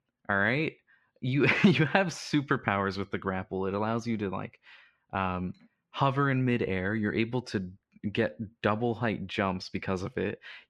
All right, you you have superpowers with the grapple. It allows you to like. um Hover in midair, you're able to get double height jumps because of it.